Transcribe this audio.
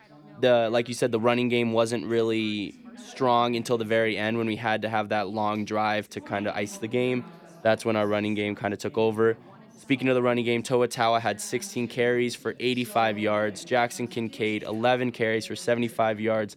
The, like you said, the running game wasn't really strong until the very end when we had to have that long drive to kind of ice the game. That's when our running game kind of took over. Speaking of the running game, Toa Tawa had 16 carries for 85 yards. Jackson Kincaid, 11 carries for 75 yards.